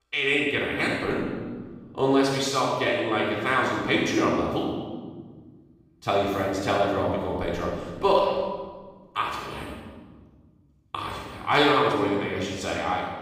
It ain't gonna happen unless we start getting like a thousand Patreon level. Tell your friends, tell everyone, become Patreon. But I don't know. I don't know. I don't know how much money they make. I should say.